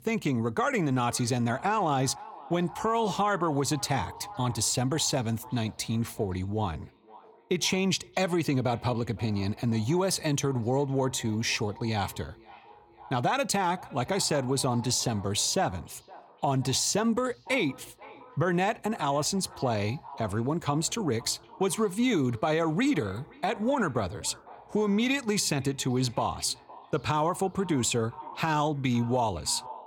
thinking regarding the Nazis and their allies when Pearl Harbor was attacked on December 7, 1941. It changed everything about public opinion, and the US entered World War II shortly after. Now, that attack, like I said, was on December 7th. On December 8th, Burnett and Allison's play, Everyone Comes to Ricks, was reviewed by a reader at Warner Brothers, who immediately sent it to his boss, the powerful producer Hal B. Wallace,